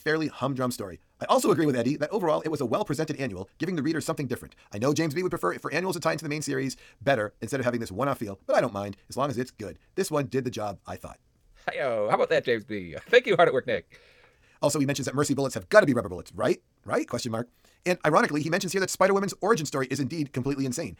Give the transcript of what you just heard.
fairly humdrum story i also agree with eddie that overall it was a well presented annual giving the reader something different i know james b would prefer it for annuals to tie into the main series better instead of having this one off feel but i don't mind as long as it's good this one did the job i thought how about that, James B.? Thank you, Hard at Work Nick. Also, he mentions that mercy bullets have got to be rubber bullets. Right? Right? Question mark. And ironically, he mentions here that Spider-Woman's origin story is indeed completely insane.